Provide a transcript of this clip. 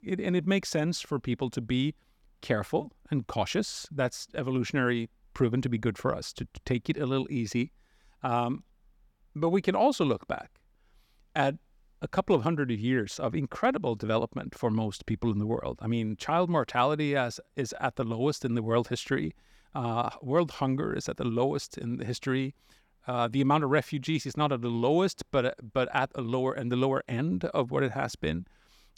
it, and it makes sense for people to be careful and cautious. That's evolutionary proven to be good for us to, to take it a little easy. Um, but we can also look back at a couple of hundred years of incredible development for most people in the world. I mean, child mortality as is at the lowest in the world history. Uh, world hunger is at the lowest in the history. Uh, the amount of refugees is not at the lowest, but but at a lower and the lower end of what it has been.